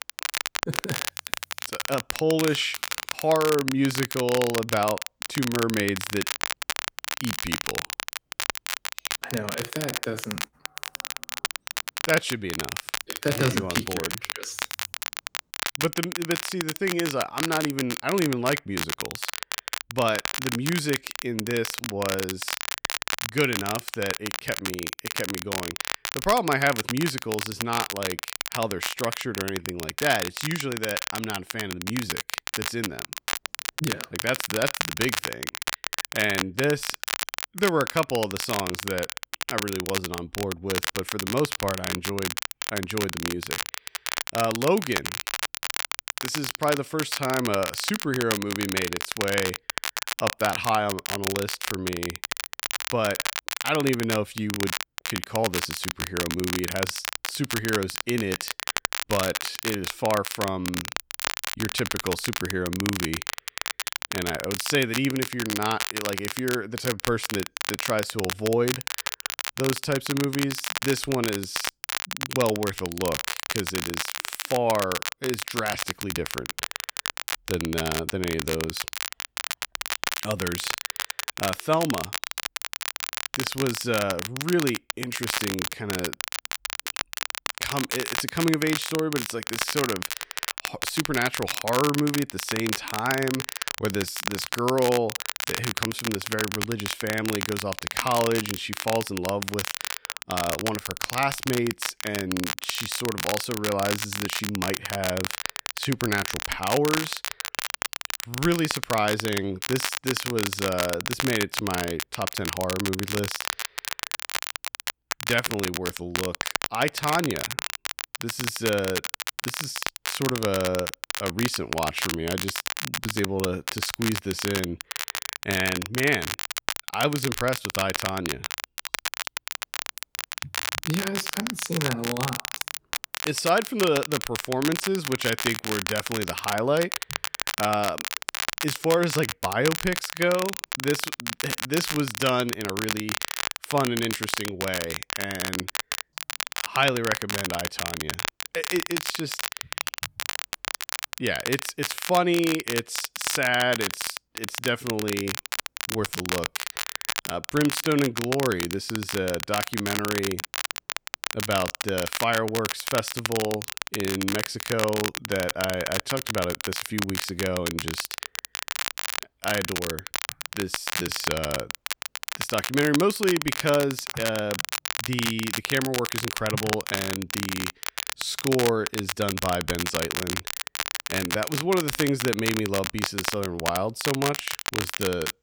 it's a, a Polish horror musical about two mermaids that eat people. I know if that doesn't—that should be enough. If that doesn't you on pique board, your interest. but the but see the thing is I'm not even I don't even like musicals, but the music in this was good enough that it kept me it kept me going. The problem I have with musicals is not like how they're structured or anything like that. It's usually that I'm not a fan of the music that's in them. Yeah, like that's that's the big thing, and this. There were a couple of the songs that I really wasn't on board with, but for the most part, I enjoyed I enjoyed the music. Uh, Logan, this is probably the first time a superhero movie made its way up that high on, on a list for me. But I don't even know if you would could call this a superhero movie. It has superheroes in it, but it is far from your typical superhero movie. And I would say that even if you're not like if you're the type of person that that tries to avoid those types of movies, this one is well worth a look, because it is far it is drastically different than uh than any of those others. Uh Thelma, this was a really interesting kind of come it's a coming of age story, but it's like this sort of supernatural horror movie at the same time where this this girl that who comes from this very religious family goes off to college and she falls in love with uh one of her classmates and she sort of also realizes that she might have supernatural powers really surprising this this was uh this made it to my top 10 horror movie list definitely worth a look i tanya this is uh this is sort of a, a recent watch for me i just was able to to squeeze this in and man i was impressed with itanya yeah i haven't seen that a lot aside from the the performances which i think were definitely the highlight uh as far as like biopics go this this was done in a really fun and interesting way and highly recommend itanya it, it's just yeah it's, it's funny it's sad it's it's definitely worth a look uh, brimstone and glory this is a documentary about the fireworks festival in mexico that i, I talked about it this a few weeks ago and just i adore this this uh, this documentary mostly because uh, the the camera work is incredible and the score is done by ben zeitlin and that was one of the things that made me love beasts of the southern wild so much was the